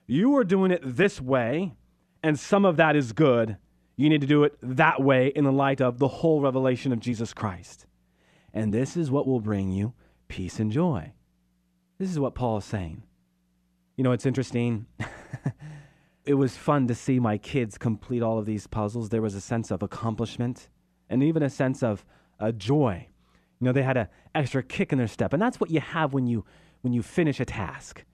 You are doing it this way, and some of that is good. You need to do it that way in the light of the whole revelation of Jesus Christ. And this is what will bring you peace and joy this is what paul is saying you know it's interesting it was fun to see my kids complete all of these puzzles there was a sense of accomplishment and even a sense of uh, joy you know they had an extra kick in their step and that's what you have when you when you finish a task